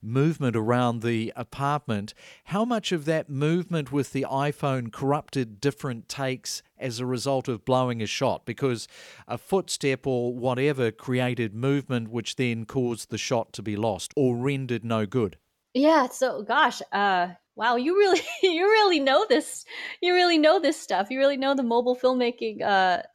movement around the apartment how much of that movement with the iphone corrupted different takes as a result of blowing a shot because a footstep or whatever created movement which then caused the shot to be lost or rendered no good yeah so gosh uh Wow you really you really know this you really know this stuff you really know the mobile filmmaking uh...